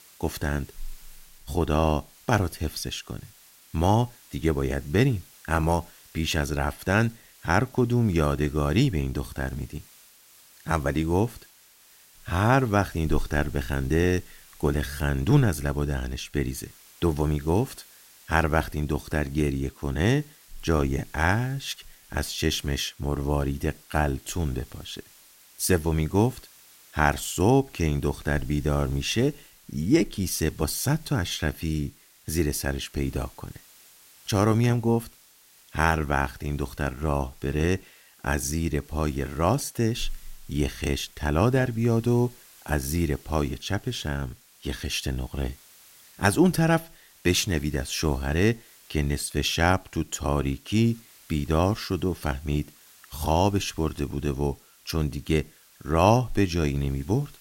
گفتند خدا برات حفظش کنه ما دیگه باید بریم اما پیش از رفتن هر کدوم یادگاری به این دختر میدیم اولی گفت هر وقت این دختر بخنده گل خندون از لب و دهنش بریزه دومی گفت هر وقت این دختر گریه کنه جای اشک از چشمش مروارید قلتون بپاشه سومی گفت هر صبح که این دختر بیدار میشه یکی با صد تا اشرفی زیر سرش پیدا کنه چارومی هم گفت هر وقت این دختر راه بره از زیر پای راستش یه خشت طلا در بیاد و از زیر پای چپشم یه خشت نقره از اون طرف بشنوید از شوهره که نصف شب تو تاریکی بیدار شد و فهمید خوابش برده بوده و چون دیگه راه به جایی نمی برد